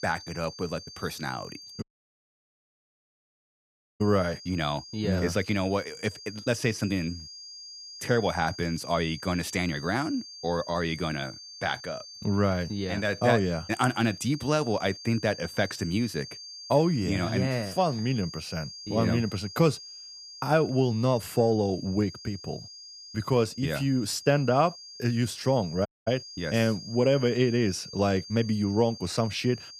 back it up with like the personality, right? You know, yeah. It's like you know what? If, if let's say something terrible happens, are you going to stand your ground or are you going to back up? Right. Yeah. And that. that oh yeah. And on, on a deep level, I think that affects the music. Oh yeah. You know, yeah. and Five million yeah. one million percent, one million percent, because. I will not follow weak people. Because if yeah. you stand up, you're strong, right? Yeah. And whatever it is, like maybe you're wrong or some shit,